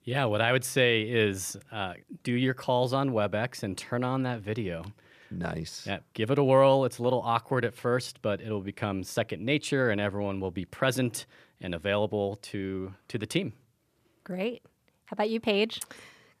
yeah what i would say is uh, do your calls on webex and turn on that video nice yeah give it a whirl it's a little awkward at first but it will become second nature and everyone will be present and available to to the team great how about you, Paige?